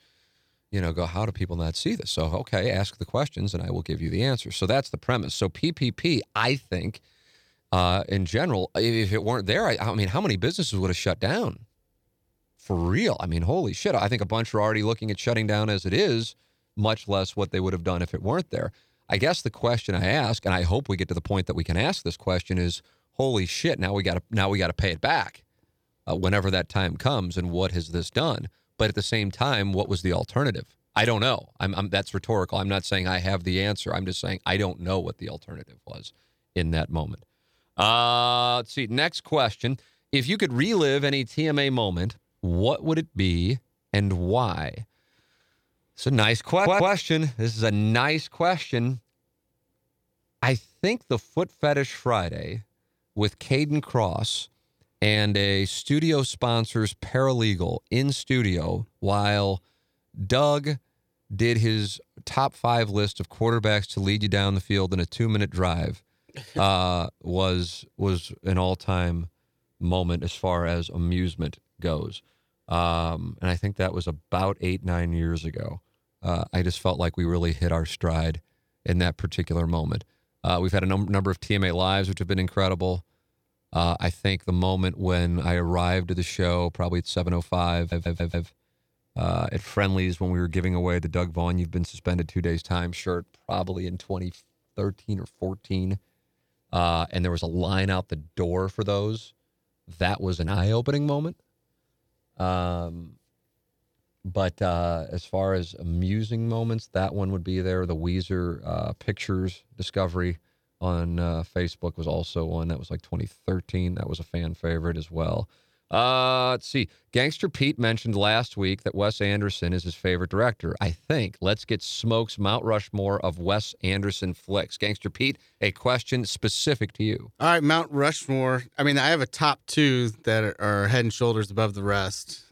you know, go, how do people not see this? So, okay, ask the questions and I will give you the answers. So that's the premise. So, PPP, I think, uh, in general, if it weren't there, I, I mean, how many businesses would have shut down for real? I mean, holy shit. I think a bunch are already looking at shutting down as it is, much less what they would have done if it weren't there. I guess the question I ask, and I hope we get to the point that we can ask this question, is, Holy shit! Now we gotta now we gotta pay it back, uh, whenever that time comes. And what has this done? But at the same time, what was the alternative? I don't know. I'm, I'm, that's rhetorical. I'm not saying I have the answer. I'm just saying I don't know what the alternative was in that moment. Uh, let's see. Next question: If you could relive any TMA moment, what would it be and why? It's a nice question. This is a nice question. I think the foot fetish Friday. With Caden Cross and a studio sponsor's paralegal in studio, while Doug did his top five list of quarterbacks to lead you down the field in a two-minute drive, uh, was was an all-time moment as far as amusement goes, um, and I think that was about eight nine years ago. Uh, I just felt like we really hit our stride in that particular moment. Uh, we've had a num- number of TMA lives which have been incredible. Uh, I think the moment when I arrived at the show, probably at 7.05 uh, at Friendlies when we were giving away the Doug Vaughn You've Been Suspended Two Days Time shirt, probably in 2013 or 14, uh, and there was a line out the door for those, that was an eye-opening moment. Um, but uh, as far as amusing moments, that one would be there, the Weezer uh, Pictures discovery. On uh, Facebook was also one that was like 2013. That was a fan favorite as well. Uh, Let's see. Gangster Pete mentioned last week that Wes Anderson is his favorite director. I think. Let's get Smokes Mount Rushmore of Wes Anderson flicks. Gangster Pete, a question specific to you. All right. Mount Rushmore. I mean, I have a top two that are head and shoulders above the rest,